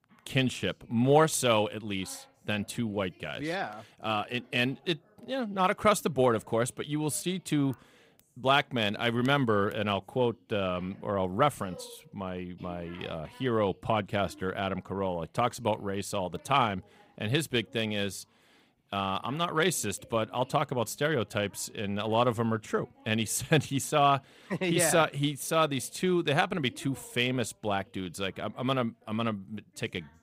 kinship, more so at least than two white guys, yeah. Uh, it, and it, you know, not across the board, of course, but you will see two black men. I remember, and I'll quote, um, or I'll reference my my uh, hero podcaster, Adam Carolla, he talks about race all the time, and his big thing is. Uh, I'm not racist, but I'll talk about stereotypes, and a lot of them are true. And he said he saw, he yeah. saw, he saw these two. They happen to be two famous black dudes. Like I'm, I'm gonna, I'm gonna take a